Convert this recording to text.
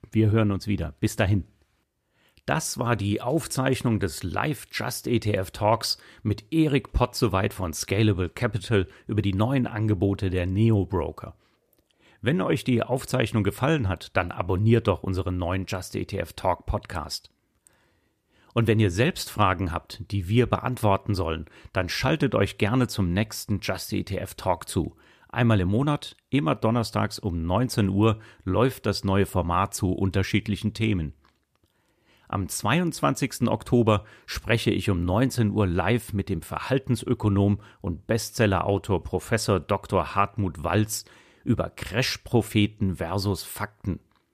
Wir hören uns wieder. Bis dahin. Das war die Aufzeichnung des Live Just ETF Talks mit Erik soweit von Scalable Capital über die neuen Angebote der Neo Broker. Wenn euch die Aufzeichnung gefallen hat, dann abonniert doch unseren neuen Just ETF Talk Podcast. Und wenn ihr selbst Fragen habt, die wir beantworten sollen, dann schaltet euch gerne zum nächsten Just ETF Talk zu. Einmal im Monat, immer Donnerstags um 19 Uhr läuft das neue Format zu unterschiedlichen Themen. Am 22. Oktober spreche ich um 19 Uhr live mit dem Verhaltensökonom und Bestsellerautor Prof. Dr. Hartmut Walz, über Crashpropheten versus Fakten.